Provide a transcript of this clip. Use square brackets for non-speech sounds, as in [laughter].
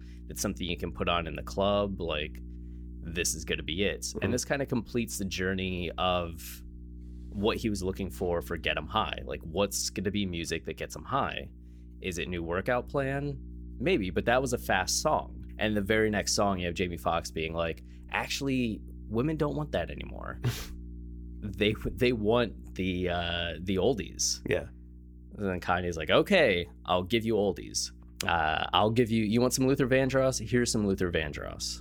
it's something you can put on in the club. Like this is gonna be it, mm-hmm. and this kind of completes the journey of what he was looking for for get him high. Like what's gonna be music that gets him high? Is it new workout plan? Maybe, but that was a fast song. And the very next song, you have Jamie Foxx being like, actually, women don't want that anymore. [laughs] they they want the uh, the oldies. Yeah. And then Kanye's like, okay, I'll give you oldies. Uh, I'll give you. You want some Luther Vandross? Here's some Luther Vandross.